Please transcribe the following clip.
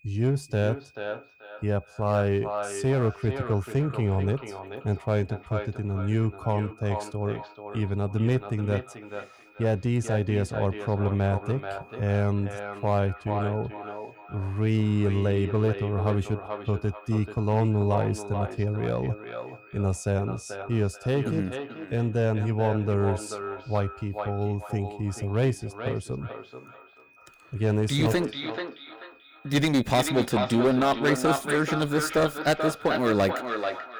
used that. He applied zero critical thinking on it. And trying to put it in a new context or even admitting that yeah these ideas are problematic and try to, you know, relabel it or how we should put it, decolonize the material in a sense. He just take mm-hmm. it and then he wonders why people think he's a racist person. Again, it's Do you not... think Do you think it'd be possible to do a not racist version of this stuff at this point where like